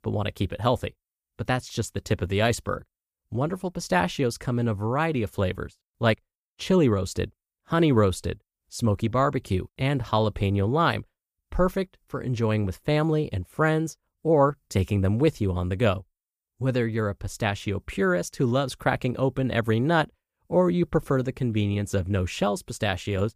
but want to keep it healthy. But that's just the tip of the iceberg. Wonderful pistachios come in a variety of flavors. Like chili roasted, honey roasted, smoky barbecue, and jalapeno lime, perfect for enjoying with family and friends or taking them with you on the go. Whether you're a pistachio purist who loves cracking open every nut or you prefer the convenience of no shells pistachios,